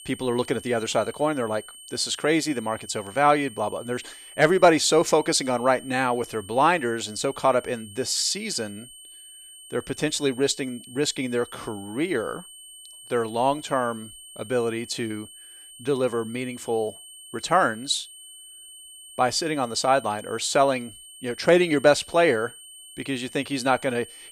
People are looking at the other side of the coin. They're like, "This is crazy. The market's overvalued." Blah blah. And There's everybody's so focusing on right now with their blinders and so caught up in this season, they're potentially risking risking their career, their long term ability to deliver meaningful returns by sitting on the sideline or selling, you know, trading your best player because you think he's not gonna